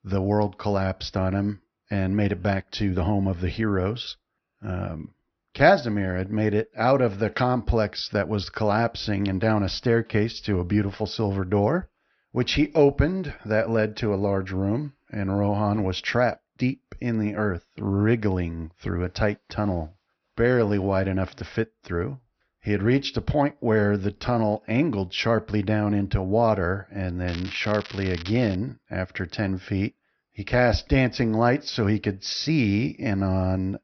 the world collapsed on him and made it back to the home of the heroes. Um, Casimir had made it out of the complex that was collapsing and down a staircase to a beautiful silver door, which he opened that led to a large room, and Rohan was trapped deep in the earth, wriggling through a tight tunnel barely wide enough to fit through he had reached a point where the tunnel angled sharply down into water and then sharply again after 10 feet he cast dancing lights so he could see and on